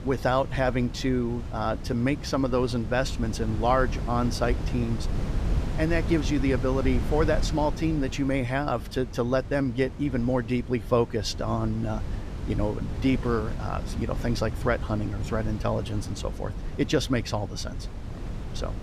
without having to uh, to make some of those investments in large on-site teams and that gives you the ability for that small team that you may have to to let them get even more deeply focused on uh, you know deeper uh, you know things like threat hunting or threat intelligence and so forth it just makes all the sense in the world so